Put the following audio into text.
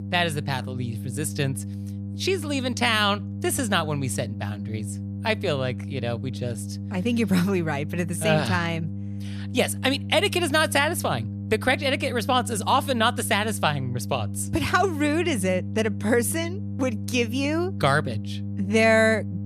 That is the path that leads resistance. She's leaving town. This is not when we set in boundaries. I feel like, you know, we just. I think you're probably right, but at the same uh, time. Yes. I mean, etiquette is not satisfying. The correct etiquette response is often not the satisfying response. But how rude is it that a person would give you garbage? They're